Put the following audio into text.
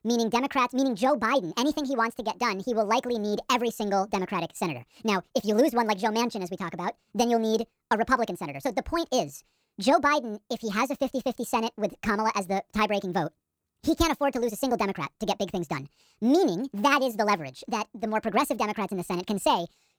meaning Democrats, meaning Joe Biden, anything he wants to get done, he will likely need every single Democratic senator. Now, if you lose one like Joe Manchin, as we talk about, then you'll need a Republican senator. So the point is. Joe Biden, if he has a 50 50 Senate with Kamala as the tie breaking vote, he can't afford to lose a single Democrat to get big things done, meaning that is the leverage that the more progressive Democrats in the Senate can say,